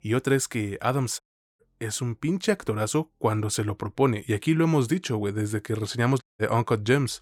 y otra es que Adam Sandler es un pinche actorazo cuando se lo propone. Y aquí lo hemos dicho güey, desde que reseñamos de Uncut Gems.